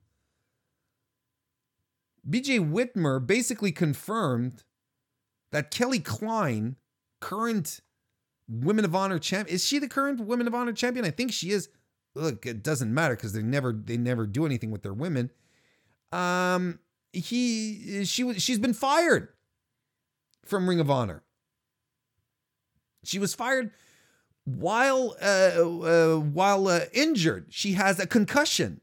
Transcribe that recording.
BJ Whitmer basically confirmed that Kelly Klein current women of honor champ is she the current women of honor champion i think she is look it doesn't matter because they never they never do anything with their women um he she she's been fired from ring of honor she was fired while uh, uh while uh injured she has a concussion